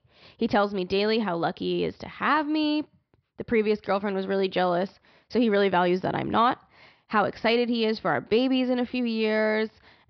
He tells me daily how lucky he is to have me. The previous girlfriend was really jealous, so he really values that I'm not. How excited he is for our babies in a few years,